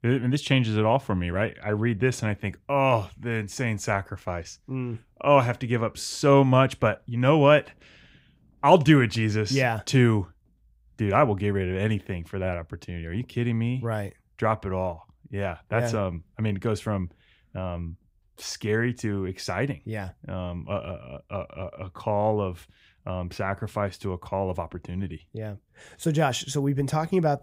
and this changes it all for me right i read this and i think oh the insane sacrifice mm. oh i have to give up so much but you know what i'll do it jesus yeah to dude i will get rid of anything for that opportunity are you kidding me right drop it all yeah that's yeah. um i mean it goes from um scary to exciting yeah um a, a a a call of um sacrifice to a call of opportunity yeah so josh so we've been talking about